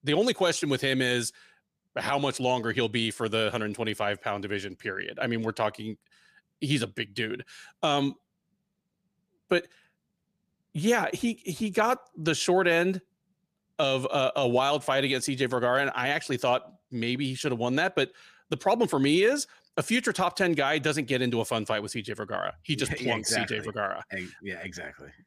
The only question with him is how much longer he'll be for the 125 pound division period. I mean, we're talking, he's a big dude. Um, but yeah, he he got the short end of a, a wild fight against CJ Vergara. And I actually thought maybe he should have won that. But the problem for me is a future top 10 guy doesn't get into a fun fight with CJ Vergara. He just yeah, plunks exactly. CJ Vergara. Yeah, exactly.